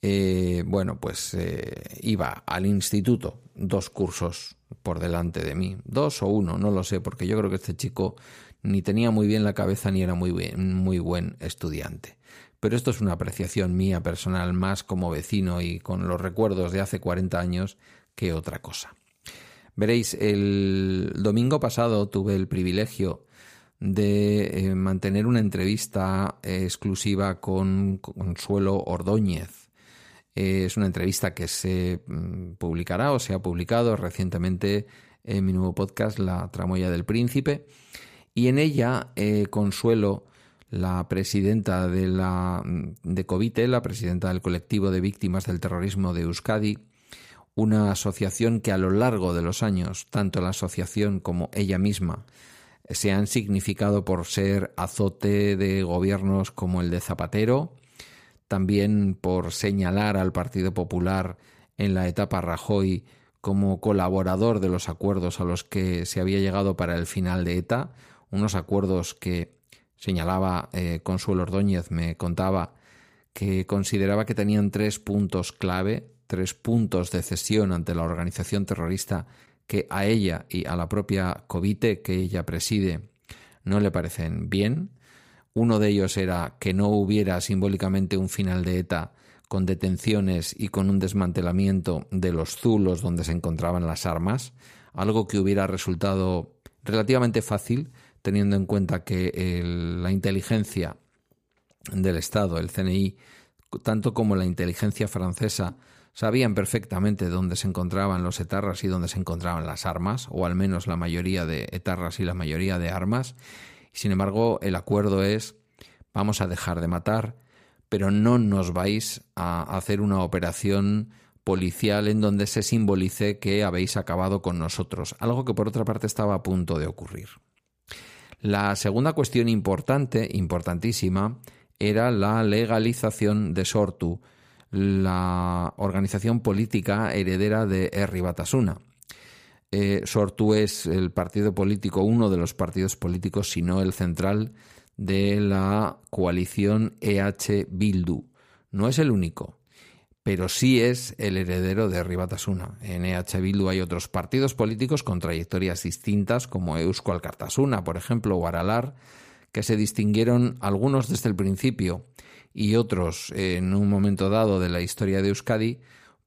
eh, bueno, pues eh, iba al instituto dos cursos por delante de mí, dos o uno, no lo sé, porque yo creo que este chico ni tenía muy bien la cabeza ni era muy, bien, muy buen estudiante. Pero esto es una apreciación mía personal, más como vecino y con los recuerdos de hace 40 años que otra cosa. Veréis, el domingo pasado tuve el privilegio de eh, mantener una entrevista eh, exclusiva con Consuelo Ordóñez. Eh, es una entrevista que se publicará o se ha publicado recientemente en mi nuevo podcast La Tramoya del Príncipe y en ella eh, Consuelo, la presidenta de la de Covite, la presidenta del colectivo de víctimas del terrorismo de Euskadi. Una asociación que a lo largo de los años, tanto la asociación como ella misma se han significado por ser azote de gobiernos como el de Zapatero, también por señalar al Partido Popular en la etapa Rajoy como colaborador de los acuerdos a los que se había llegado para el final de ETA, unos acuerdos que, señalaba eh, Consuelo Ordóñez, me contaba que consideraba que tenían tres puntos clave tres puntos de cesión ante la organización terrorista que a ella y a la propia Covite que ella preside no le parecen bien. Uno de ellos era que no hubiera simbólicamente un final de ETA con detenciones y con un desmantelamiento de los zulos donde se encontraban las armas, algo que hubiera resultado relativamente fácil teniendo en cuenta que el, la inteligencia del Estado, el CNI, tanto como la inteligencia francesa Sabían perfectamente dónde se encontraban los etarras y dónde se encontraban las armas, o al menos la mayoría de etarras y la mayoría de armas. Sin embargo, el acuerdo es, vamos a dejar de matar, pero no nos vais a hacer una operación policial en donde se simbolice que habéis acabado con nosotros, algo que por otra parte estaba a punto de ocurrir. La segunda cuestión importante, importantísima, era la legalización de Sortu la organización política heredera de Erizbatasuna. Batasuna. Eh, Sortu es el partido político uno de los partidos políticos sino el central de la coalición EH Bildu. No es el único, pero sí es el heredero de R. Batasuna. En EH Bildu hay otros partidos políticos con trayectorias distintas como Eusko Alkartasuna, por ejemplo, o Aralar. Que se distinguieron algunos desde el principio y otros eh, en un momento dado de la historia de Euskadi